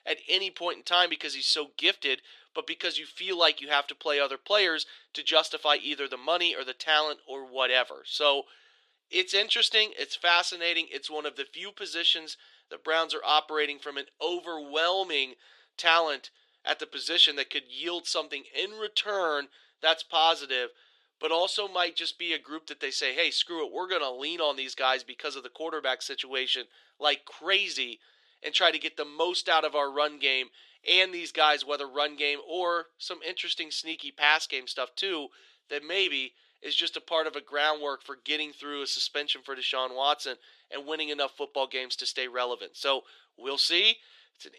at any point in time because he's so gifted, but because you feel like you have to play other players to justify either the money or the talent or whatever. So it's interesting. It's fascinating. It's one of the few positions that Browns are operating from an overwhelming talent at the position that could yield something in return that's positive but also might just be a group that they say hey screw it we're gonna lean on these guys because of the quarterback situation like crazy and try to get the most out of our run game and these guys whether run game or some interesting sneaky pass game stuff too that maybe is just a part of a groundwork for getting through a suspension for deshaun watson and winning enough football games to stay relevant so we'll see it's an